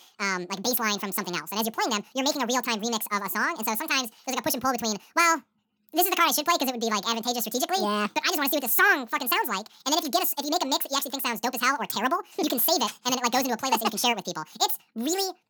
like bass line from something else and as you're playing them you're making a real-time remix of a song and so sometimes there's like a push and pull between well this is the card I should play because it would be like advantageous strategically. Yeah. But I just want to see what this song fucking sounds like. And then if you get a if you make a mix that you actually think sounds dope as hell or terrible, you can save it and then it like goes into a playlist and you can share it with people. It's really